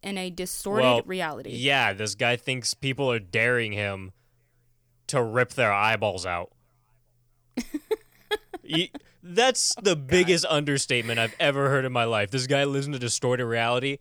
in a distorted well, reality. Yeah, this guy thinks people are daring him to rip their eyeballs out. he, that's the oh, biggest God. understatement I've ever heard in my life. This guy lives in a distorted reality.